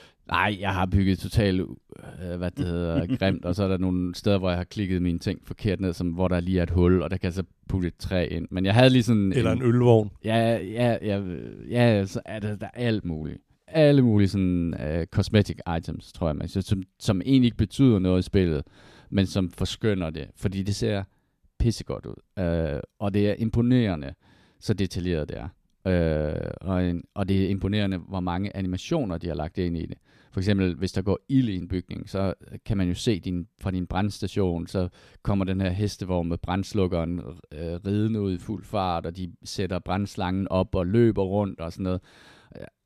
Nej, jeg har bygget totalt, uh, hvad det hedder, grimt, og så er der nogle steder, hvor jeg har klikket mine ting forkert ned, som, hvor der lige er et hul, og der kan jeg så putte et træ ind. Men jeg havde ligesom Eller en, en ølvogn. Ja, ja, ja, ja, ja så er det, der, er alt muligt. Alle mulige sådan uh, cosmetic items, tror jeg, som, som egentlig ikke betyder noget i spillet, men som forskynder det, fordi det ser pissegodt ud. Uh, og det er imponerende, så detaljeret det er. Øh, og det er imponerende, hvor mange animationer de har lagt ind i det. For eksempel, hvis der går ild i en bygning, så kan man jo se din, fra din brændstation, så kommer den her hestevogn med brændslukkeren øh, ridende ud i fuld fart, og de sætter brændslangen op og løber rundt og sådan noget. Øh,